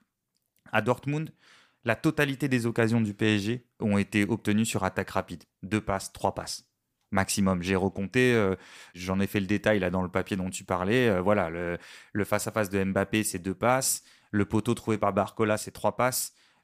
à Dortmund, la totalité des occasions du PSG ont été obtenues sur attaque rapide deux passes, trois passes. Maximum, j'ai recompté, euh, j'en ai fait le détail là dans le papier dont tu parlais. Euh, voilà le face à face de Mbappé, c'est deux passes. Le poteau trouvé par Barcola, c'est trois passes.